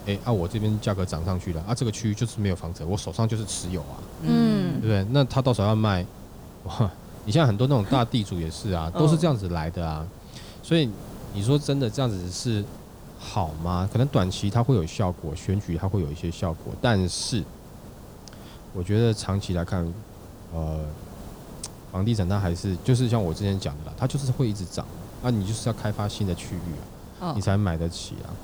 诶、欸，啊，我这边价格涨上去了，啊，这个区域就是没有房子，我手上就是持有啊，嗯，对不对？那他到时候要卖，哇！你像很多那种大地主也是啊，都是这样子来的啊，哦、所以你说真的这样子是好吗？可能短期它会有效果，选举它会有一些效果，但是我觉得长期来看，呃，房地产它还是就是像我之前讲的啦，它就是会一直涨嘛，啊，你就是要开发新的区域啊。你才买得起啊